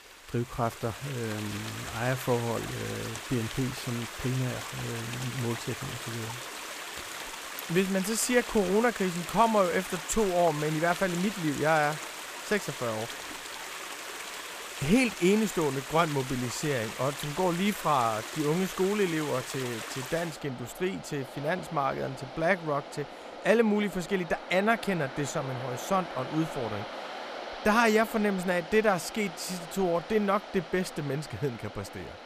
drivkræfter, øh, ejerforhold, øh, BNP som primær øh, målsætning osv. Hvis man så siger, at coronakrisen kommer jo efter to år, men i hvert fald i mit liv, jeg er 46 år helt enestående grøn mobilisering, og som går lige fra de unge skoleelever til, til dansk industri, til finansmarkederne, til BlackRock, til alle mulige forskellige, der anerkender det som en horisont og en udfordring. Der har jeg fornemmelsen af, at det, der er sket de sidste to år, det er nok det bedste, menneskeheden kan præstere.